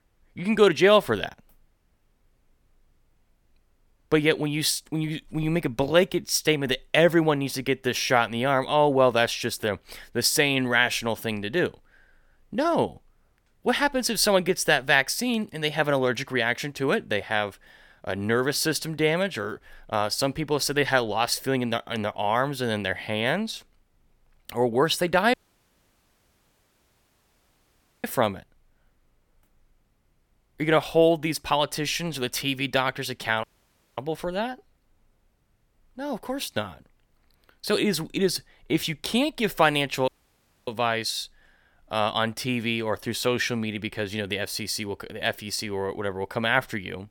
you can go to jail for that but yet when you when you when you make a blanket statement that everyone needs to get this shot in the arm oh well that's just the the sane rational thing to do no what happens if someone gets that vaccine and they have an allergic reaction to it they have a nervous system damage, or uh, some people have said they had lost feeling in their, in their arms and in their hands, or worse, they die from it. Are you going to hold these politicians or the TV doctors accountable for that? No, of course not. So it is it is if you can't give financial advice uh, on TV or through social media because you know the FCC will the FEC or whatever will come after you